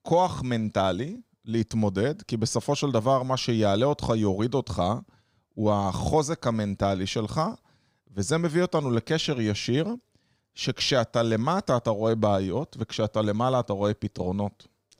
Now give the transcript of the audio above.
כוח מנטלי להתמודד, כי בסופו של דבר, מה שיעלה אותך, יוריד אותך, הוא החוזק המנטלי שלך, וזה מביא אותנו לקשר ישיר, שכשאתה למטה, אתה רואה בעיות, וכשאתה למעלה, אתה רואה פתרונות.